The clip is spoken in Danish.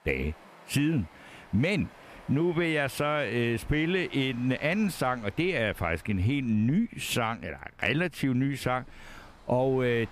dage siden, men nu vil jeg så øh, spille en anden sang, og det er faktisk en helt ny sang, eller relativt ny sang, og